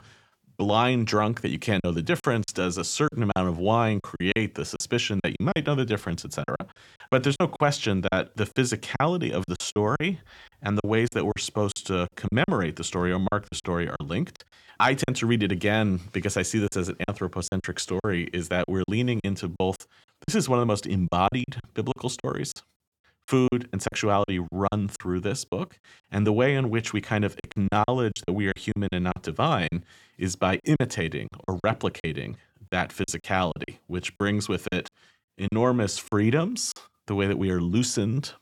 blind drunk that you can't know the difference does a certain amount of wine create the suspicion that you might know the difference etc but there's no question that the physicality of the story and the ways that we're supposed to commemorate the story or mark the story are linked i tend to read it again because i see this as an anthropocentric story is that we're leaning into both this is one of the most embodied biblical stories food and sexuality run through this book and the way in which we kind of acknowledge that we are human and not divine is by imitating or replicating that physicality which brings with it enormous freedoms the way that we are loosened